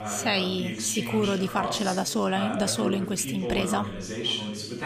Sei sicuro di farcela da, sola, da solo in questa impresa?